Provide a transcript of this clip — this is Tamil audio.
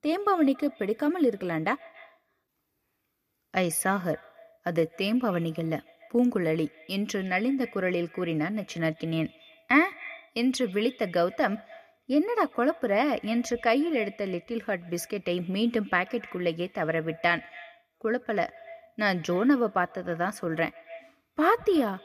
தேம்பவனிக்கு பிடிக்காமல் இருக்கலாம்டா ஐ சாகர் அது தேம்பவணிகள்ல பூங்குழலி என்று நலிந்த குரலில் கூறினான் நச்சினார்கிணியன் என்று விழித்த கௌதம் என்னடா குழப்புற என்று கையில் எடுத்த லிட்டில் ஹார்ட் பிஸ்கெட்டை மீண்டும் பாக்கெட்டுக்குள்ளேயே தவறவிட்டான் குழப்பல நான் ஜோனவை தான் சொல்றேன் பாத்தியா